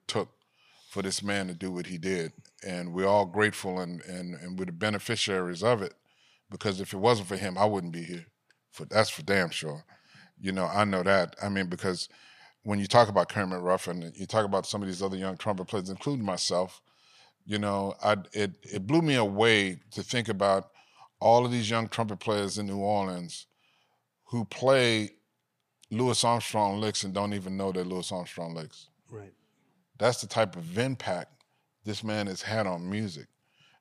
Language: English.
took for this man to do what he did. And we're all grateful and, and, and we're the beneficiaries of it, because if it wasn't for him, I wouldn't be here. For That's for damn sure. You know, I know that. I mean, because when you talk about Kermit Ruffin, you talk about some of these other young trumpet players, including myself, you know, I it, it blew me away to think about all of these young trumpet players in New Orleans who play. Louis Armstrong licks and don't even know that Louis Armstrong licks. Right. That's the type of impact this man has had on music